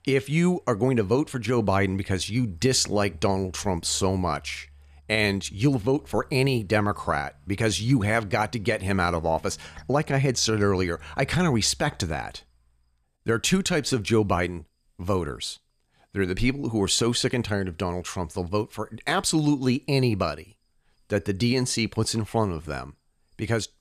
If you are going to vote for Joe Biden because you dislike Donald Trump so much, and you'll vote for any Democrat because you have got to get him out of office. Like I had said earlier, I kind of respect that. There are two types of Joe Biden voters. There are the people who are so sick and tired of Donald Trump, they'll vote for absolutely anybody that the DNC puts in front of them because